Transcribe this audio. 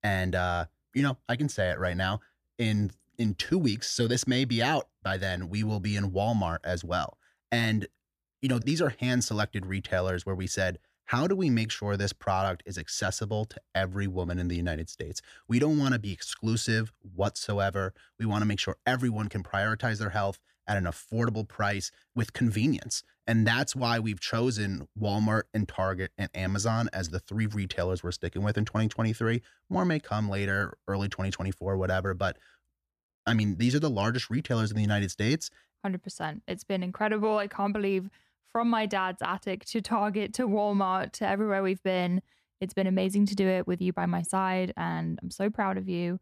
And uh, you know, I can say it right now in in 2 weeks, so this may be out by then. We will be in Walmart as well. And you know, these are hand-selected retailers where we said, how do we make sure this product is accessible to every woman in the United States? We don't want to be exclusive whatsoever. We want to make sure everyone can prioritize their health at an affordable price with convenience. And that's why we've chosen Walmart and Target and Amazon as the three retailers we're sticking with in 2023. More may come later, early 2024 whatever, but I mean, these are the largest retailers in the United States. 100%. It's been incredible. I can't believe from my dad's attic to Target to Walmart to everywhere we've been. It's been amazing to do it with you by my side. And I'm so proud of you.